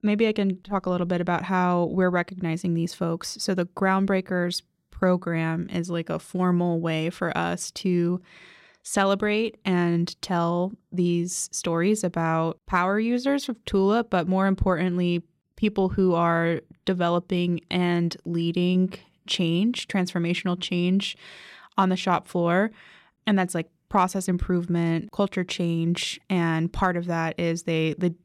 maybe I can talk a little bit about how we're recognizing these folks. So the groundbreakers program is like a formal way for us to celebrate and tell these stories about power users of tulip, but more importantly people who are developing and leading change, transformational change on the shop floor and that's like process improvement, culture change and part of that is they they